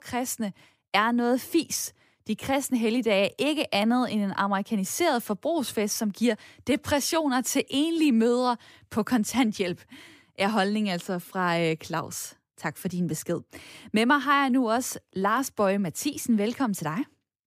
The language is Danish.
kristne, er noget fis. De kristne helligdage er ikke andet end en amerikaniseret forbrugsfest, som giver depressioner til enlige møder på kontanthjælp. Er holdning altså fra Claus. Tak for din besked. Med mig har jeg nu også Lars Bøje Mathisen. Velkommen til dig.